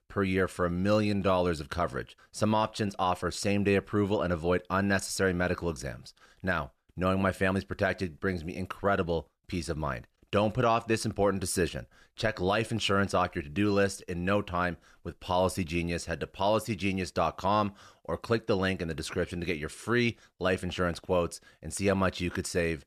per year for a million dollars of coverage. Some options offer same day approval and avoid unnecessary medical exams. Now, knowing my family's protected brings me incredible peace of mind. Don't put off this important decision. Check life insurance off your to do list in no time with Policy Genius. Head to policygenius.com or click the link in the description to get your free life insurance quotes and see how much you could save.